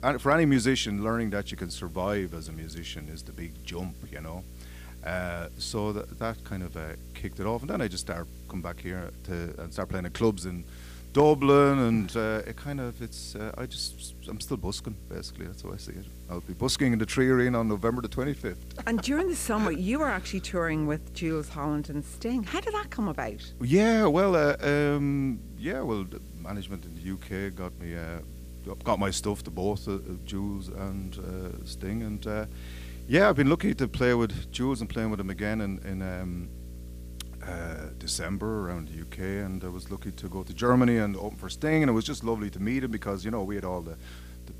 the, the, for any musician, learning that you can survive as a musician is the big jump, you know. Uh, so th- that kind of uh, kicked it off, and then I just started. Come back here to and start playing at clubs in Dublin, and uh, it kind of it's. Uh, I just I'm still busking basically. That's how I see it. I'll be busking in the tree arena on November the 25th. and during the summer, you were actually touring with Jules Holland and Sting. How did that come about? Yeah, well, uh, um yeah, well, management in the UK got me uh, got my stuff to both uh, Jules and uh, Sting, and uh, yeah, I've been lucky to play with Jules and playing with him again and. In, in, um, uh, December around the UK and I was lucky to go to Germany and open for staying and it was just lovely to meet him because you know we had all the the,